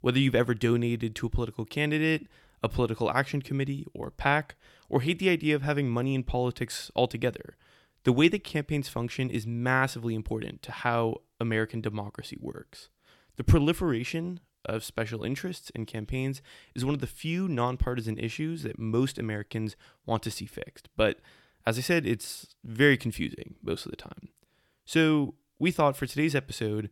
Whether you've ever donated to a political candidate, a political action committee or PAC, or hate the idea of having money in politics altogether, the way that campaigns function is massively important to how American democracy works. The proliferation of special interests and campaigns is one of the few nonpartisan issues that most Americans want to see fixed. But as I said, it's very confusing most of the time. So we thought for today's episode,